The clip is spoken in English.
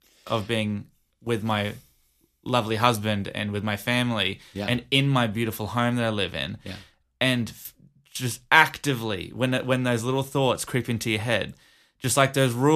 of being with my lovely husband and with my family yeah. and in my beautiful home that I live in. Yeah. And f- just actively when that, when those little thoughts creep into your head, just like those